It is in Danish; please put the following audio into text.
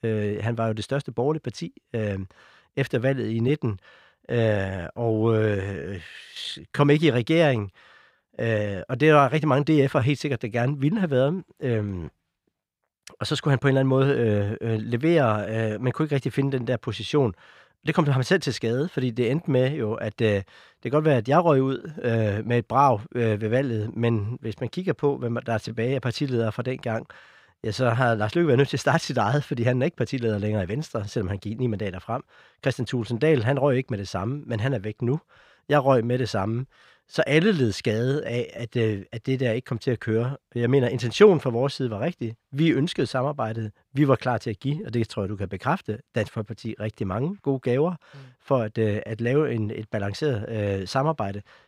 Han var jo det største borgerlige parti efter valget i 19 og kom ikke i regering. Og det var rigtig mange DF'ere helt sikkert, der gerne ville have været. Og så skulle han på en eller anden måde levere. Man kunne ikke rigtig finde den der position det kommer til ham selv til skade, fordi det endte med, jo, at øh, det kan godt være, at jeg røg ud øh, med et brag øh, ved valget, men hvis man kigger på, hvem der er tilbage af partiledere fra den dengang, ja, så har Lars Løkke været nødt til at starte sit eget, fordi han er ikke partileder længere i venstre, selvom han gik i mandater frem. Christian Tulsendal Dahl, han røg ikke med det samme, men han er væk nu. Jeg røg med det samme. Så alle led skade af, at, at det der ikke kom til at køre. Jeg mener, intentionen fra vores side var rigtig. Vi ønskede samarbejdet. Vi var klar til at give, og det tror jeg, du kan bekræfte, Dansk Folkeparti rigtig mange gode gaver, for at, at lave en, et balanceret øh, samarbejde.